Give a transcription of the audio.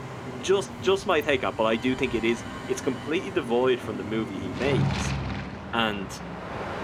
Just just my take up, but I do think it is it's completely devoid from the movie he makes. And